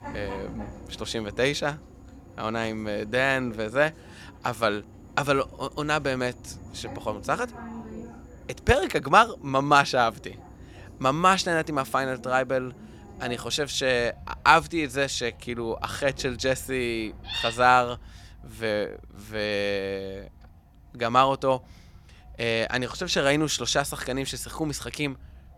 39, העונה עם uh, דן וזה, אבל, אבל עונה באמת שפחות מצלחת. את פרק הגמר ממש אהבתי. ממש נהנתי מהפיינל טרייבל. אני חושב שאהבתי את זה שכאילו החטא של ג'סי חזר וגמר ו- אותו. Uh, אני חושב שראינו שלושה שחקנים ששיחקו משחקים